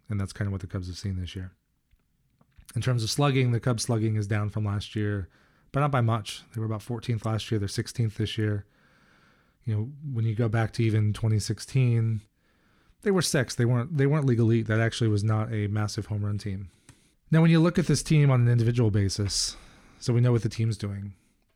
And that's kind of what the Cubs have seen this year. In terms of slugging, the Cubs slugging is down from last year, but not by much. They were about 14th last year, they're 16th this year. You know, when you go back to even 2016, they were six. They weren't. They weren't league elite. That actually was not a massive home run team. Now, when you look at this team on an individual basis, so we know what the team's doing,